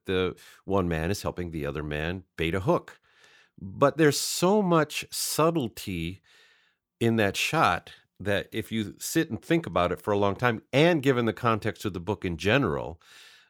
the one man is helping the other man bait a hook. But there's so much subtlety in that shot that if you sit and think about it for a long time, and given the context of the book in general,